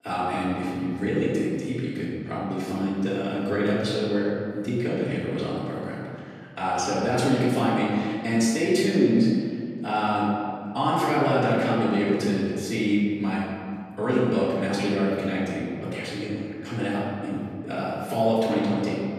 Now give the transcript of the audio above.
Um, and if you really dig deep, you could probably find uh, a great episode where Dee Cobenhaver was on the program. Uh, so that's where you could find me. And stay tuned. Uh, on ThriveLoud.com, you'll be able to see my original book master the art of connecting but there's a new one coming out in uh, fall of 2022